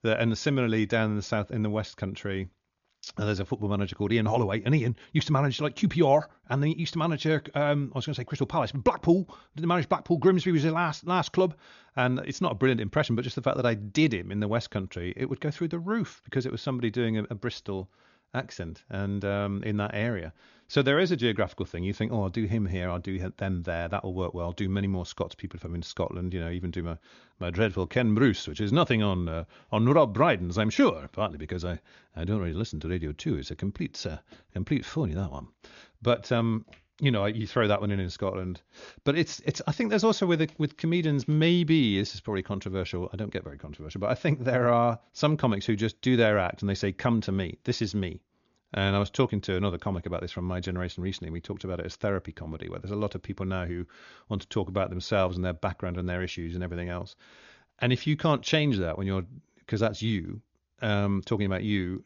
that, and similarly, down in the South, in the West Country, and there's a football manager called Ian Holloway, and Ian used to manage like QPR, and he used to manage. Um, I was going to say Crystal Palace, Blackpool. Did 't manage Blackpool? Grimsby was his last last club, and it's not a brilliant impression, but just the fact that I did him in the West Country, it would go through the roof because it was somebody doing a, a Bristol. Accent and um in that area, so there is a geographical thing. You think, oh, I'll do him here. I'll do them there. That will work well. Do many more Scots people if I'm in Scotland. You know, even do my my dreadful Ken Bruce, which is nothing on uh, on Rob Brydon's. I'm sure partly because I I don't really listen to Radio Two. It's a complete sir, uh, complete phony that one. But. um you know, you throw that one in in Scotland. But it's, it's I think there's also with, with comedians, maybe this is probably controversial. I don't get very controversial, but I think there are some comics who just do their act and they say, come to me. This is me. And I was talking to another comic about this from my generation recently. We talked about it as therapy comedy, where there's a lot of people now who want to talk about themselves and their background and their issues and everything else. And if you can't change that when you're, because that's you um, talking about you,